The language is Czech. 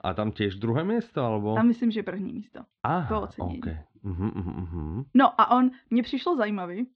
a tam těž druhé místo, alebo? A myslím, že první místo. To ocení. Okay. No a on, mně přišlo zajímavý,